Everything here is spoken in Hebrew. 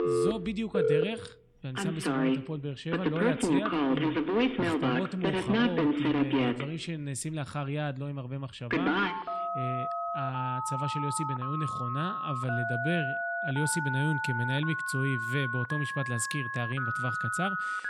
זו בדיוק הדרך, ואני שם בסוגריים את הפועל באר שבע, לא להצליח עם החתמות מאוחרות, עם uh, דברים שנעשים לאחר יד, לא עם הרבה מחשבה. Uh, הצבה של יוסי בניון נכונה, אבל לדבר על יוסי בניון כמנהל מקצועי, ובאותו משפט להזכיר תארים בטווח קצר,